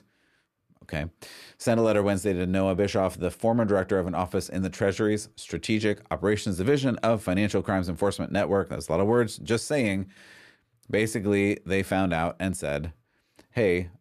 okay, sent a letter Wednesday to Noah Bischoff, the former director of an office in the Treasury's Strategic Operations Division of Financial Crimes Enforcement Network. That's a lot of words, just saying. Basically, they found out and said, Hey,